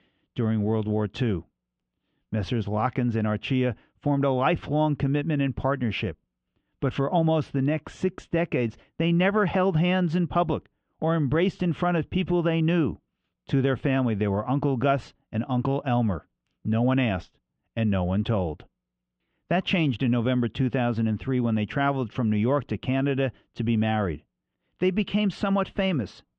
during World War II. Messrs. Lockins and Archia formed a lifelong commitment and partnership. But for almost the next six decades, they never held hands in public or embraced in front of people they knew. To their family, they were Uncle Gus and Uncle Elmer. No one asked and no one told. That changed in November 2003 when they traveled from New York to Canada to be married. They became somewhat famous